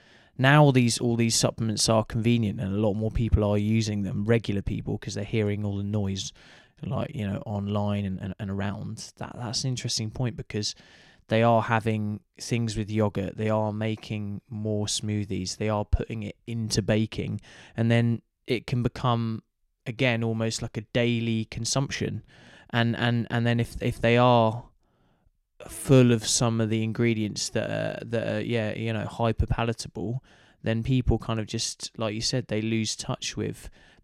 now all these all these supplements are convenient and a lot more people are using them regular people because they're hearing all the noise like you know online and, and and around that that's an interesting point because they are having things with yogurt they are making more smoothies they are putting it into baking and then it can become again almost like a daily consumption. And, and and then if if they are full of some of the ingredients that are, that are, yeah you know hyper palatable, then people kind of just like you said they lose touch with